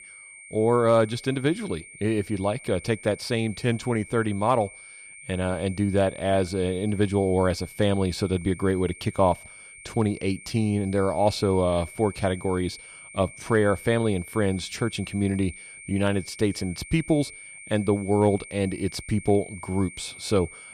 or uh, just individually if you'd like. Uh, take that same 10, 20, 30 model and, uh, and do that as an individual or as a family. So that'd be a great way to kick off 2018. And there are also uh, four categories of prayer family and friends, church and community, the United States and its peoples. And the world and its people groups. So